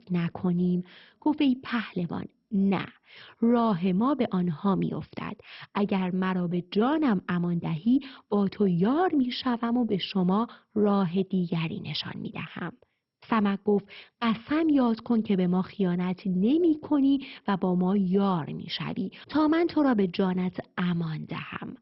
نکنیم؟ گفت پهلوان. نه راه ما به آنها میافتد اگر مرا به جانم امان دهی با تو یار میشوم و به شما راه دیگری نشان میدهم سمک گفت قسم یاد کن که به ما خیانت نمی کنی و با ما یار می شوی تا من تو را به جانت امان دهم